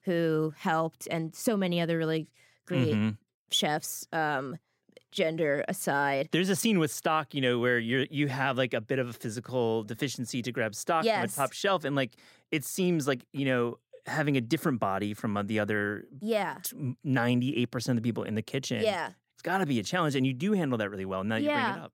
who helped, and so many other really great mm-hmm. chefs. Um, Gender aside, there's a scene with stock. You know where you you have like a bit of a physical deficiency to grab stock yes. from the top shelf, and like it seems like you know having a different body from the other. Yeah, ninety eight percent of the people in the kitchen. Yeah, it's got to be a challenge, and you do handle that really well. And now yeah. you bring